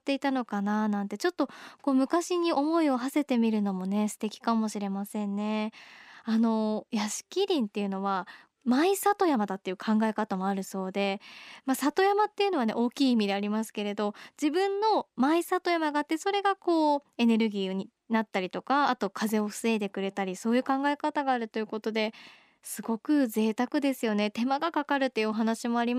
ていたのかななんてちょっとこう昔に思いをはせてみるのもね素敵かもしれませんね。あの屋敷林っていうのは舞里山だっていう考え方もあるそうで、まあ、里山っていうのはね大きい意味でありますけれど自分の舞里山があってそれがこうエネルギーになったりとかあと風を防いでくれたりそういう考え方があるということで。すごく贅沢ですよね、手間がかかるというお話もあり